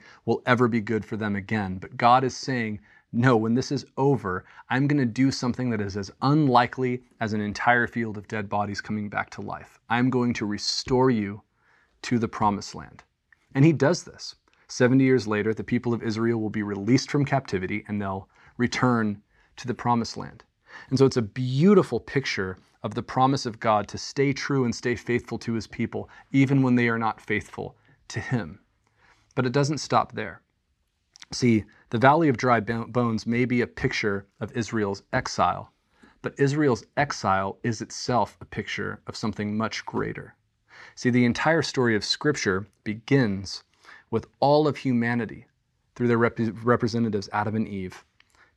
will ever be good for them again. But God is saying, No, when this is over, I'm gonna do something that is as unlikely as an entire field of dead bodies coming back to life. I'm going to restore you to the Promised Land. And He does this. 70 years later, the people of Israel will be released from captivity and they'll return to the Promised Land. And so it's a beautiful picture of the promise of God to stay true and stay faithful to his people, even when they are not faithful to him. But it doesn't stop there. See, the Valley of Dry Bones may be a picture of Israel's exile, but Israel's exile is itself a picture of something much greater. See, the entire story of Scripture begins with all of humanity through their rep- representatives, Adam and Eve